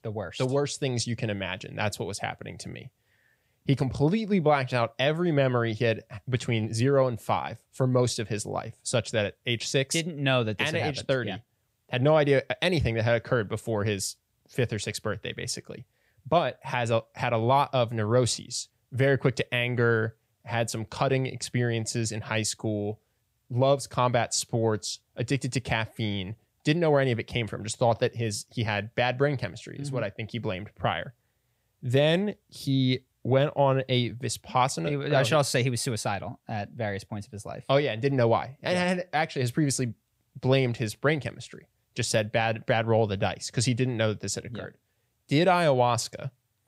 the worst the worst things you can imagine that's what was happening to me he completely blacked out every memory he had between zero and five for most of his life, such that at age six didn't know that, this and at age thirty yeah. had no idea anything that had occurred before his fifth or sixth birthday. Basically, but has a, had a lot of neuroses, very quick to anger, had some cutting experiences in high school, loves combat sports, addicted to caffeine, didn't know where any of it came from, just thought that his he had bad brain chemistry is mm-hmm. what I think he blamed prior. Then he. Went on a Vipassana. I should also say he was suicidal at various points of his life. Oh yeah, and didn't know why. And yeah. had actually, has previously blamed his brain chemistry. Just said bad, bad roll of the dice because he didn't know that this had occurred. Yeah. Did ayahuasca